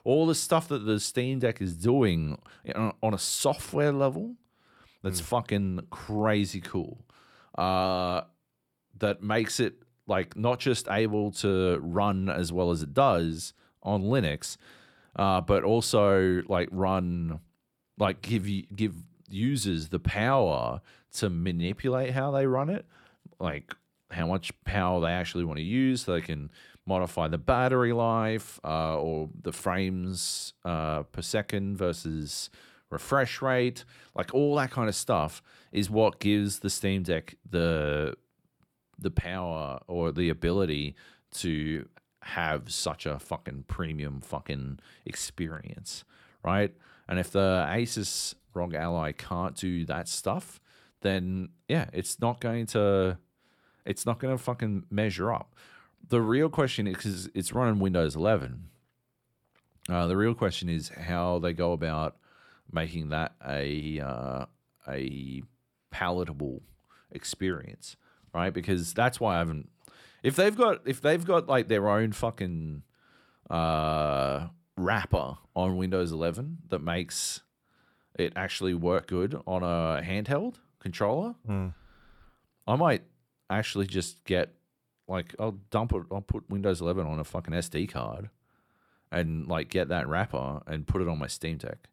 All the stuff that the Steam Deck is doing on a software level, that's mm. fucking crazy cool. Uh that makes it like not just able to run as well as it does on Linux, uh, but also like run, like give you give uses the power to manipulate how they run it like how much power they actually want to use so they can modify the battery life uh, or the frames uh, per second versus refresh rate like all that kind of stuff is what gives the Steam Deck the the power or the ability to have such a fucking premium fucking experience right and if the Asus Wrong ally can't do that stuff. Then yeah, it's not going to, it's not going to fucking measure up. The real question is because it's running Windows eleven. Uh, the real question is how they go about making that a uh, a palatable experience, right? Because that's why I haven't. If they've got if they've got like their own fucking wrapper uh, on Windows eleven that makes. It actually work good on a handheld controller. Mm. I might actually just get, like, I'll dump it, I'll put Windows 11 on a fucking SD card and, like, get that wrapper and put it on my Steam Deck.